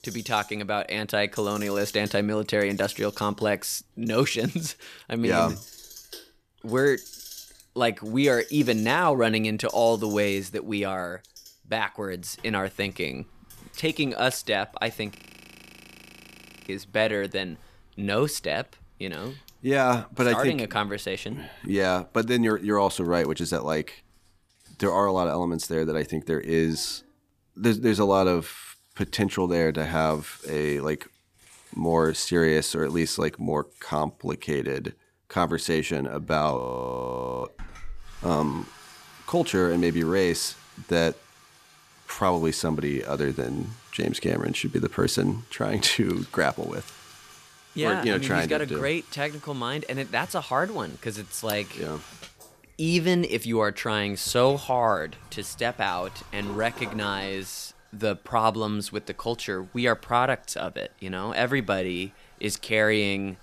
to be talking about anti colonialist, anti military industrial complex notions. I mean, yeah. we're, like we are even now running into all the ways that we are backwards in our thinking taking a step i think is better than no step you know yeah but starting i think starting a conversation yeah but then you're you're also right which is that like there are a lot of elements there that i think there is there's, there's a lot of potential there to have a like more serious or at least like more complicated conversation about um culture and maybe race that probably somebody other than James Cameron should be the person trying to grapple with. Yeah. Or, you know, I mean, he's got to a do. great technical mind and it, that's a hard one. Cause it's like, yeah. even if you are trying so hard to step out and recognize the problems with the culture, we are products of it. You know, everybody is carrying